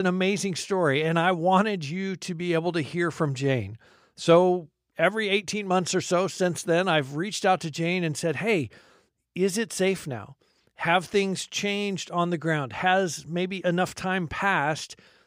amazing story, and I wanted you to be able to hear from Jane. So every 18 months or so since then, I've reached out to Jane and said, Hey, is it safe now? Have things changed on the ground? Has maybe enough time passed